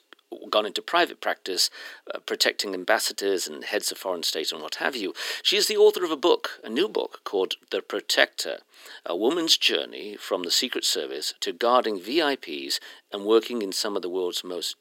gone into private practice uh, protecting ambassadors and heads of foreign states and what have you. She is the author of a book, a new book, called The Protector. A woman's journey from the Secret Service to guarding VIPs and working in some of the world's most